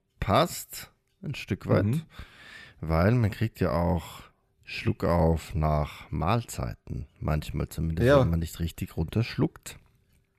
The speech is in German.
passt, Ein Stück weit, mhm. weil man kriegt ja auch Schluckauf auf nach Mahlzeiten. Manchmal zumindest wenn ja. man nicht richtig runterschluckt.